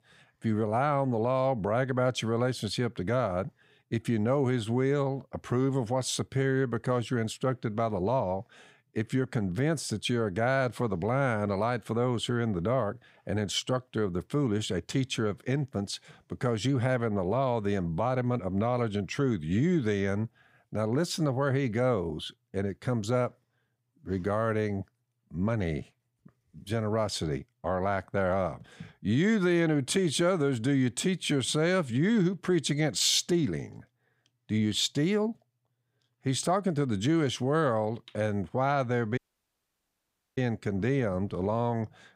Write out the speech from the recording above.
if you rely on the law, brag about your relationship to god, if you know his will, approve of what's superior because you're instructed by the law, if you're convinced that you're a guide for the blind, a light for those who are in the dark, an instructor of the foolish, a teacher of infants, because you have in the law the embodiment of knowledge and truth, you then, now listen to where he goes, and it comes up regarding Money, generosity, or lack thereof. You then who teach others, do you teach yourself? You who preach against stealing, do you steal? He's talking to the Jewish world and why they're being condemned, along